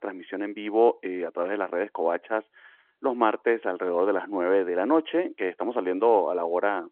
transmisión en vivo eh, a través de las redes Cobachas los martes alrededor de las 9 de la noche, que estamos saliendo a la hora